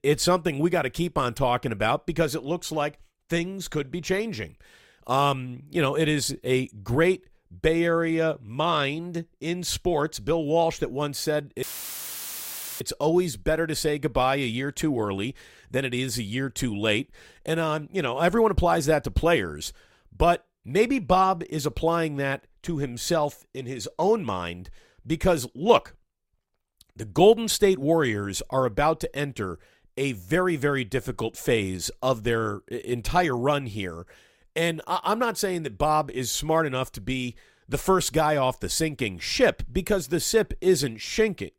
it's something we got to keep on talking about because it looks like things could be changing. Um, you know, it is a great bay area mind in sports. bill walsh that once said, it's always better to say goodbye a year too early than it is a year too late. and, uh, you know, everyone applies that to players but maybe bob is applying that to himself in his own mind because look the golden state warriors are about to enter a very very difficult phase of their entire run here and i'm not saying that bob is smart enough to be the first guy off the sinking ship because the ship isn't shink-